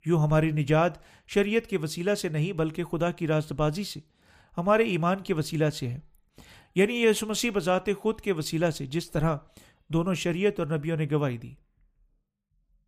یوں ہماری نجات شریعت کے وسیلہ سے نہیں بلکہ خدا کی راست بازی سے ہمارے ایمان کے وسیلہ سے ہے یعنی یسو مسیح بذات خود کے وسیلہ سے جس طرح دونوں شریعت اور نبیوں نے گواہی دی